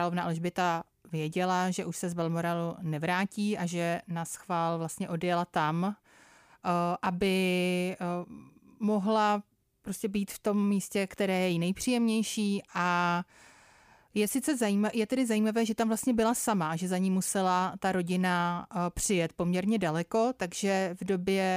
Alžběta věděla, že už se z Balmoralu nevrátí a že na schvál vlastně odjela tam, aby mohla prostě být v tom místě, které je její nejpříjemnější a je, sice zajímavé, je tedy zajímavé, že tam vlastně byla sama, že za ní musela ta rodina přijet poměrně daleko, takže v době